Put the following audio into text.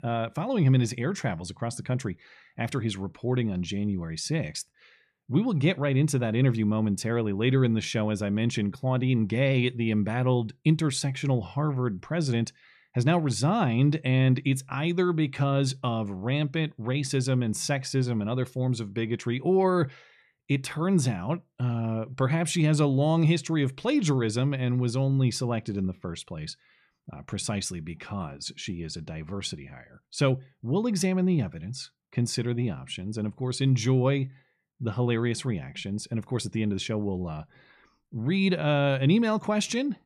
uh, following him in his air travels across the country after his reporting on January sixth. We will get right into that interview momentarily later in the show. As I mentioned, Claudine Gay, the embattled intersectional Harvard president, has now resigned, and it's either because of rampant racism and sexism and other forms of bigotry, or. It turns out uh, perhaps she has a long history of plagiarism and was only selected in the first place uh, precisely because she is a diversity hire. So we'll examine the evidence, consider the options, and of course, enjoy the hilarious reactions. And of course, at the end of the show, we'll uh, read uh, an email question